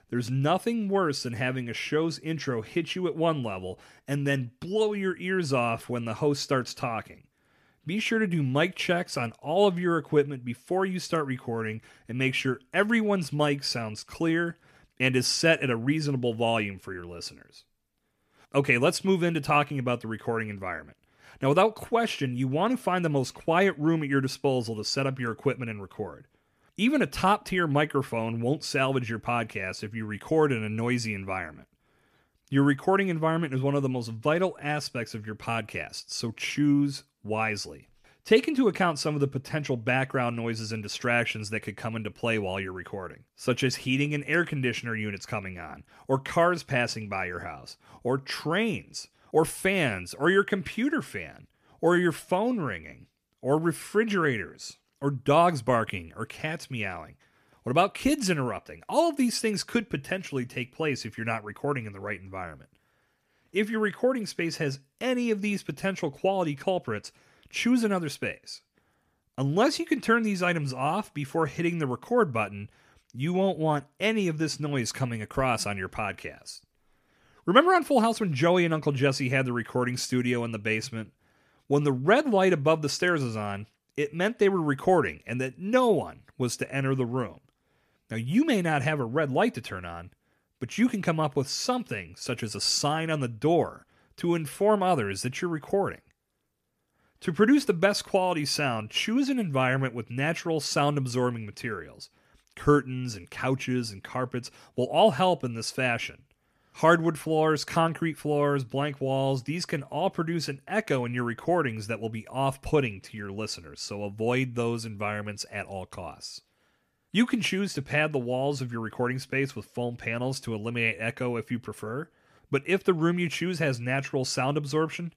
There's nothing worse than having a show's intro hit you at one level and then blow your ears off when the host starts talking. Be sure to do mic checks on all of your equipment before you start recording and make sure everyone's mic sounds clear and is set at a reasonable volume for your listeners. Okay, let's move into talking about the recording environment. Now, without question, you want to find the most quiet room at your disposal to set up your equipment and record. Even a top tier microphone won't salvage your podcast if you record in a noisy environment. Your recording environment is one of the most vital aspects of your podcast, so choose wisely. Take into account some of the potential background noises and distractions that could come into play while you're recording, such as heating and air conditioner units coming on, or cars passing by your house, or trains. Or fans, or your computer fan, or your phone ringing, or refrigerators, or dogs barking, or cats meowing. What about kids interrupting? All of these things could potentially take place if you're not recording in the right environment. If your recording space has any of these potential quality culprits, choose another space. Unless you can turn these items off before hitting the record button, you won't want any of this noise coming across on your podcast. Remember on Full House when Joey and Uncle Jesse had the recording studio in the basement? When the red light above the stairs was on, it meant they were recording and that no one was to enter the room. Now, you may not have a red light to turn on, but you can come up with something such as a sign on the door to inform others that you're recording. To produce the best quality sound, choose an environment with natural sound absorbing materials. Curtains and couches and carpets will all help in this fashion. Hardwood floors, concrete floors, blank walls, these can all produce an echo in your recordings that will be off-putting to your listeners, so avoid those environments at all costs. You can choose to pad the walls of your recording space with foam panels to eliminate echo if you prefer, but if the room you choose has natural sound absorption,